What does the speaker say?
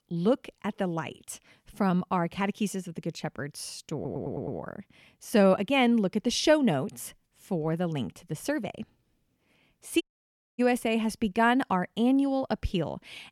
Look at the Light from our Catechesis of the Good Shepherd store. So, again, look at the show notes for the link to the survey. CGS USA has begun our annual appeal,